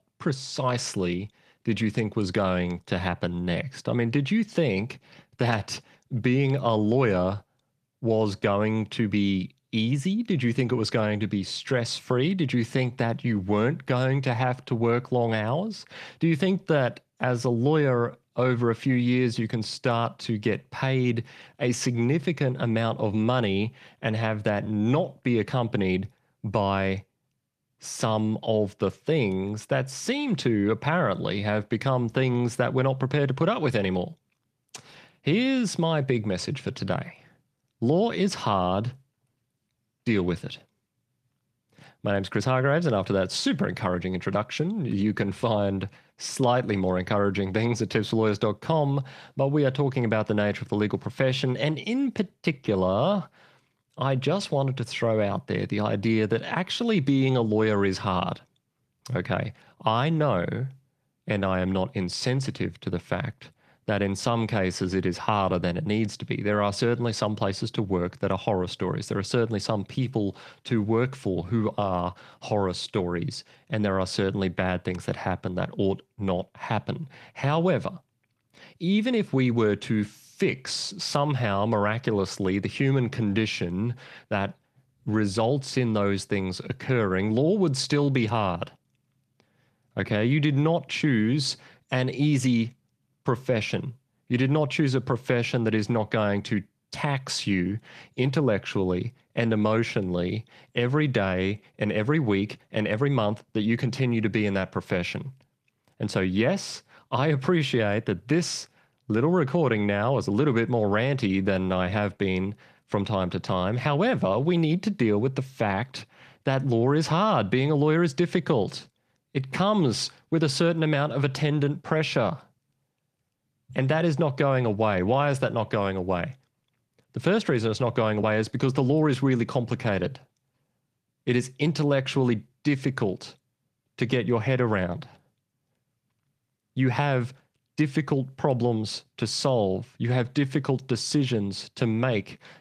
precisely did you think was going to happen next? I mean, did you think that being a lawyer was going to be easy? Did you think it was going to be stress free? Did you think that you weren't going to have to work long hours? Do you think that as a lawyer, over a few years, you can start to get paid a significant amount of money and have that not be accompanied by some of the things that seem to apparently have become things that we're not prepared to put up with anymore. Here's my big message for today Law is hard, deal with it. My name's Chris Hargraves, and after that super encouraging introduction, you can find slightly more encouraging things at tipsforlawyers.com. But we are talking about the nature of the legal profession, and in particular, I just wanted to throw out there the idea that actually being a lawyer is hard. Okay, I know, and I am not insensitive to the fact. That in some cases it is harder than it needs to be. There are certainly some places to work that are horror stories. There are certainly some people to work for who are horror stories. And there are certainly bad things that happen that ought not happen. However, even if we were to fix somehow miraculously the human condition that results in those things occurring, law would still be hard. Okay, you did not choose an easy. Profession. You did not choose a profession that is not going to tax you intellectually and emotionally every day and every week and every month that you continue to be in that profession. And so, yes, I appreciate that this little recording now is a little bit more ranty than I have been from time to time. However, we need to deal with the fact that law is hard, being a lawyer is difficult, it comes with a certain amount of attendant pressure. And that is not going away. Why is that not going away? The first reason it's not going away is because the law is really complicated. It is intellectually difficult to get your head around. You have difficult problems to solve, you have difficult decisions to make,